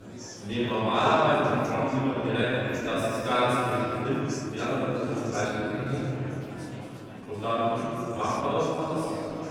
nehm normalerweise meine Freundin immer direkt mit. Das ist ganz wichtig. Nimm die andere Person gleich mit. Mhm. Und dann macht man irgendwas